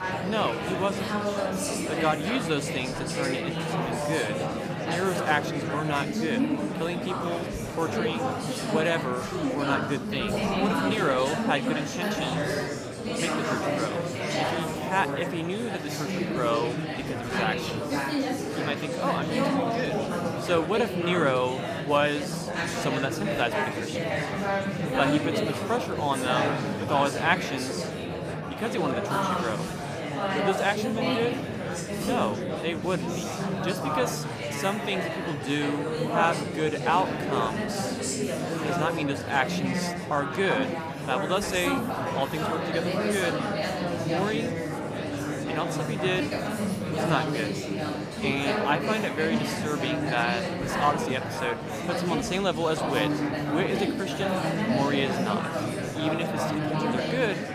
No, he wasn't. But God used those things to turn it into something good. Nero's actions were not good. Killing people, torturing, whatever, were not good things. And what if Nero had good intentions to make the church grow? If, he'd ha- if he knew that the church would grow because of his actions, he might think, oh, i'm doing something good. so what if nero was someone that sympathized with the christians, but he put so much pressure on them with all his actions because he wanted the church to grow? would those actions have been good? no, they wouldn't be. just because some things that people do have good outcomes does not mean those actions are good. the bible does say, all things work together for good. Mori and all the stuff he did was not good. And I find it very disturbing that this Odyssey episode puts him on the same level as Wit. Wit is a Christian, Mori is not. Even if his intentions are good,